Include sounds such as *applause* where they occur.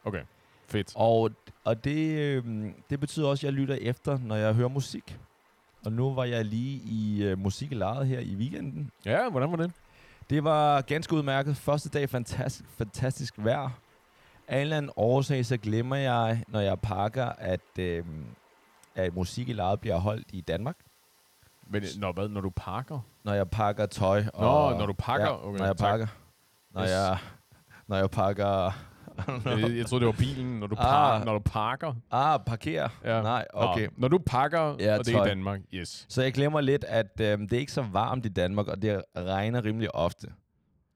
Okay, fedt. Og, og det øh, det betyder også, at jeg lytter efter, når jeg hører musik. Og nu var jeg lige i øh, musikelaget her i weekenden. Ja, hvordan var det? Det var ganske udmærket. Første dag, fantastisk, fantastisk vejr. Af en eller anden årsag, så glemmer jeg, når jeg pakker, at, øh, at musik i lavet bliver holdt i Danmark. Men, når hvad? Når du pakker? Når jeg pakker tøj. Og, Nå, når du pakker? Ja, okay, tak. Når jeg pakker... Når jeg, når jeg *laughs* no, no. Jeg, jeg tror det var bilen, når du ah. parker. Ah, parkere? Ja. Nej, okay. Ja. Når du parker, ja, og det tøj. er i Danmark, yes. Så jeg glemmer lidt, at øh, det er ikke så varmt i Danmark, og det regner rimelig ofte.